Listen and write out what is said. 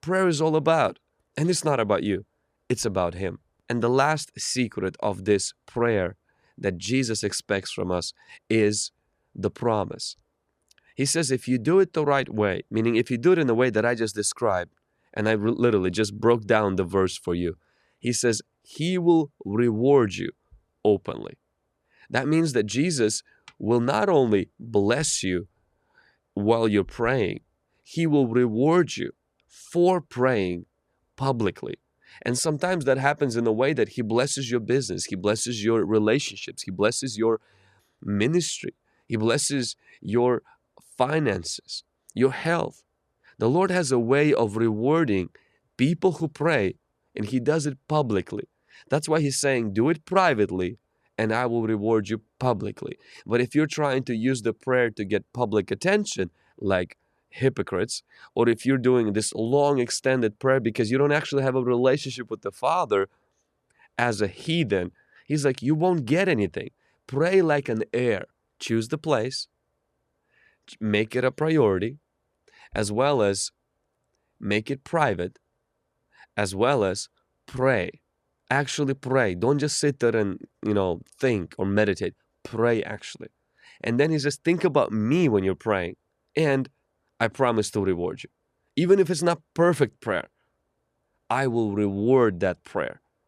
prayer is all about. And it's not about you, it's about him. And the last secret of this prayer that Jesus expects from us is the promise. He says, if you do it the right way, meaning if you do it in the way that I just described, and I re- literally just broke down the verse for you, he says, he will reward you openly. That means that Jesus will not only bless you while you're praying, he will reward you for praying publicly. And sometimes that happens in a way that he blesses your business, he blesses your relationships, he blesses your ministry, he blesses your Finances, your health. The Lord has a way of rewarding people who pray and He does it publicly. That's why He's saying, Do it privately and I will reward you publicly. But if you're trying to use the prayer to get public attention, like hypocrites, or if you're doing this long extended prayer because you don't actually have a relationship with the Father as a heathen, He's like, You won't get anything. Pray like an heir, choose the place. Make it a priority as well as make it private as well as pray. Actually, pray. Don't just sit there and, you know, think or meditate. Pray, actually. And then he says, Think about me when you're praying, and I promise to reward you. Even if it's not perfect prayer, I will reward that prayer.